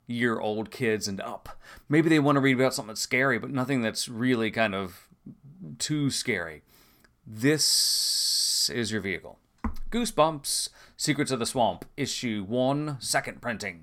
year old kids and up, maybe they want to read about something that's scary, but nothing that's really kind of too scary. This is your vehicle. Goosebumps Secrets of the Swamp issue 1 second